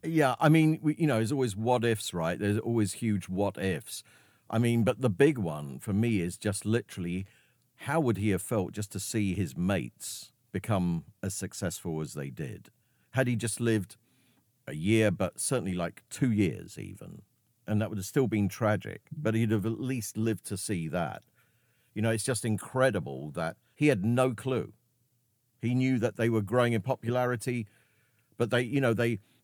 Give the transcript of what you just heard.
yeah, I mean, we, you know, there's always what ifs, right? There's always huge what ifs. I mean, but the big one for me is just literally, how would he have felt just to see his mates become as successful as they did, had he just lived a year, but certainly like two years even, and that would have still been tragic. But he'd have at least lived to see that. You know, it's just incredible that he had no clue. He knew that they were growing in popularity, but they, you know, they